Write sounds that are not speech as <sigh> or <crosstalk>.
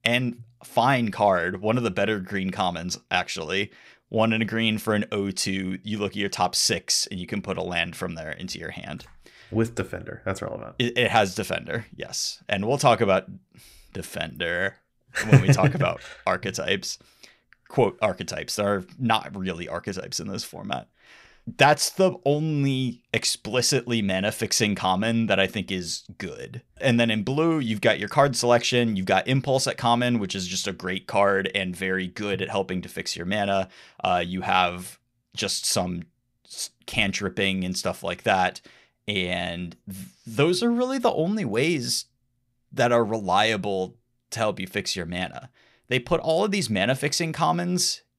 and fine card one of the better green commons actually one in a green for an o2 you look at your top six and you can put a land from there into your hand with defender that's relevant it, it has defender yes and we'll talk about defender when we talk <laughs> about archetypes Quote archetypes there are not really archetypes in this format. That's the only explicitly mana fixing common that I think is good. And then in blue, you've got your card selection. You've got Impulse at common, which is just a great card and very good at helping to fix your mana. Uh, you have just some cantripping and stuff like that, and th- those are really the only ways that are reliable to help you fix your mana. They put all of these mana fixing commons